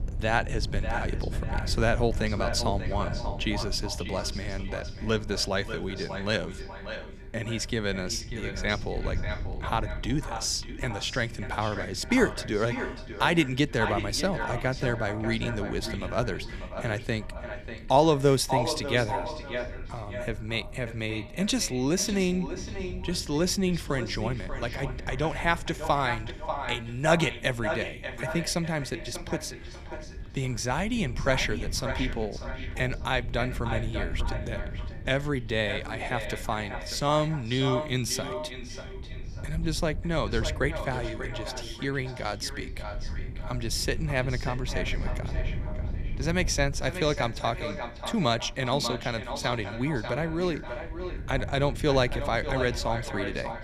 that has been valuable for me so that whole thing about psalm 1 jesus is the blessed man that lived this life that we didn't live and he's given us the example like how to do this and the strength and power by his spirit to do it like i didn't get there by myself i got there by reading the wisdom of others and i think all of those things together um, have made have made and just listening just listening for enjoyment like i, I don't have to find a nugget every day i think sometimes it just puts the anxiety and pressure that some people and i've done for many years that every day i have to find some new insight and i'm just like no there's great value in just hearing god speak i'm just sitting having a conversation with god does that make sense i feel like i'm talking too much and also kind of sounding weird but i really i don't feel like if i, I read psalm 3 today